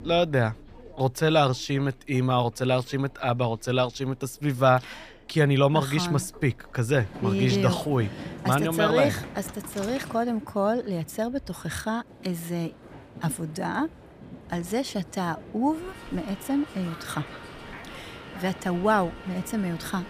לא יודע, רוצה להרשים את אימא, רוצה להרשים את אבא, רוצה להרשים את הסביבה, כי אני לא נכון. מרגיש מספיק כזה, מרגיש בדיוק. דחוי. מה אני אומר צריך, להם? אז אתה צריך קודם כול לייצר בתוכך איזו עבודה על זה שאתה אהוב מעצם היותך, ואתה וואו, מעצם היותך,